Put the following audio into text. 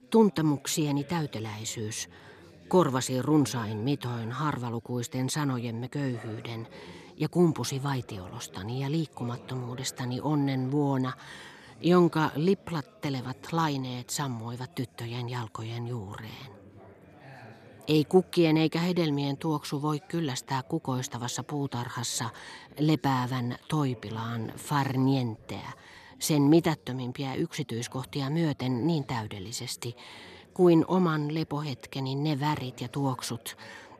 tuntemuksieni täyteläisyys korvasi runsain mitoin harvalukuisten sanojemme köyhyyden ja kumpusi vaitiolostani ja liikkumattomuudestani onnen vuona, jonka liplattelevat laineet sammoivat tyttöjen jalkojen juureen. Ei kukkien eikä hedelmien tuoksu voi kyllästää kukoistavassa puutarhassa lepäävän toipilaan farnienteä, sen mitättömimpiä yksityiskohtia myöten niin täydellisesti, kuin oman lepohetkeni ne värit ja tuoksut,